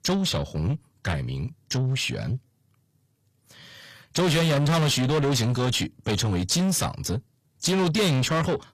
周晓红。改名周旋，周旋演唱了许多流行歌曲，被称为金嗓子。进入电影圈后